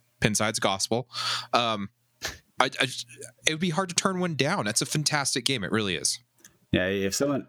Pinside's gospel, um, I, I it would be hard to turn one down. It's a fantastic game, it really is. Yeah, if someone